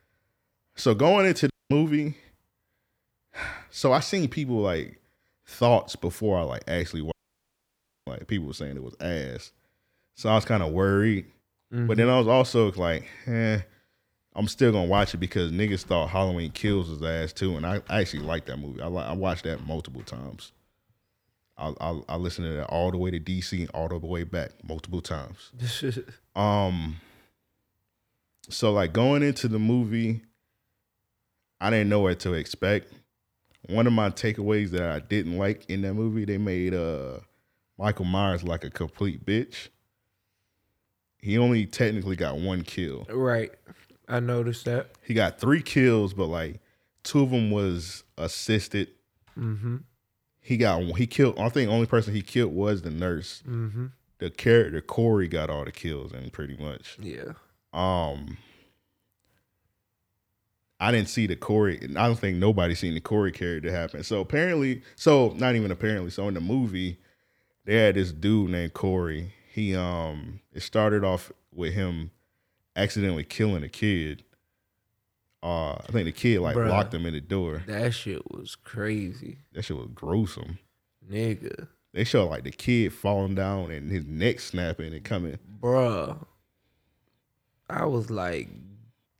so going into this movie so i seen people like thoughts before i like actually watched like people were saying it was ass so i was kind of worried mm-hmm. but then i was also like eh. I'm still gonna watch it because niggas thought Halloween kills his ass too. And I, I actually like that movie. I, I watched that multiple times. I, I I listened to that all the way to DC and all the way back multiple times. um so like going into the movie, I didn't know what to expect. One of my takeaways that I didn't like in that movie, they made uh Michael Myers like a complete bitch. He only technically got one kill. Right i noticed that he got three kills but like two of them was assisted mm-hmm. he got he killed i think the only person he killed was the nurse mm-hmm. the character corey got all the kills I and mean, pretty much yeah um i didn't see the corey i don't think nobody seen the corey character happen so apparently so not even apparently so in the movie they had this dude named corey he um it started off with him Accidentally killing a kid. Uh, I think the kid like Bruh, locked him in the door. That shit was crazy. That shit was gruesome. Nigga. They showed like the kid falling down and his neck snapping and coming. Bruh, I was like,